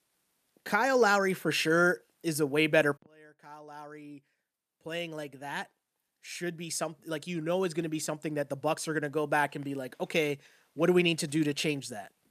Kyle Lowry for sure is a way better player. Kyle Lowry playing like that should be something like you know is gonna be something that the Bucks are gonna go back and be like, okay, what do we need to do to change that?